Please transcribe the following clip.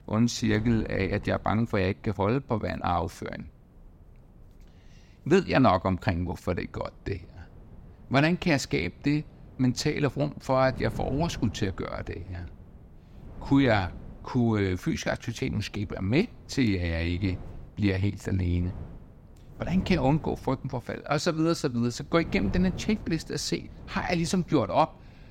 ond cirkel af, at jeg er bange for, at jeg ikke kan holde på vand og ved jeg nok omkring, hvorfor det er godt det her. Hvordan kan jeg skabe det mentale rum for, at jeg får overskud til at gøre det her? Kunne, jeg, kunne fysisk aktivitet skabe være med til, at jeg ikke bliver helt alene? Hvordan kan jeg undgå for den forfald? Og så videre, så videre. Så gå igennem den her checklist og se, har jeg ligesom gjort op,